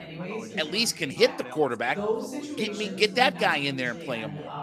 at least can hit the quarterback. Get me, get that guy in there and play him more.